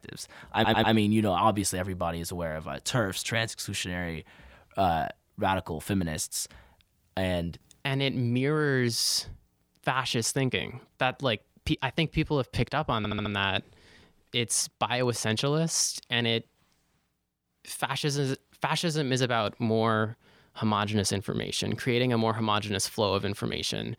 i mean you know obviously everybody is aware of uh, turfs trans exclusionary uh, radical feminists and and it mirrors fascist thinking that like pe- i think people have picked up on that it's bioessentialist, and it fascism. Fascism is about more homogenous information, creating a more homogenous flow of information